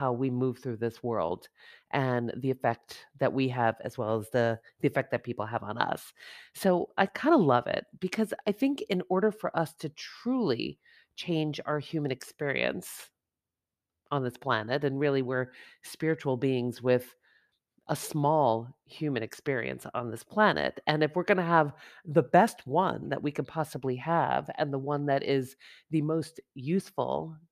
we move through this world and the effect that we have as well as the the effect that people have on us. So I kind of love it because I think in order for us to truly change our human experience on this planet, and really, we're spiritual beings with, a small human experience on this planet and if we're going to have the best one that we can possibly have and the one that is the most useful